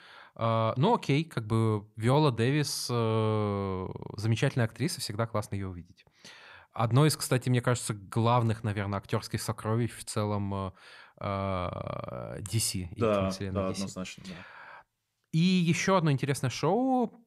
ну, окей как бы Виола Дэвис замечательная актриса всегда классно ее увидеть одно из кстати мне кажется главных наверное актерских сокровищ в целом DC, да, да, DC. Однозначно, да. и еще одно интересное шоу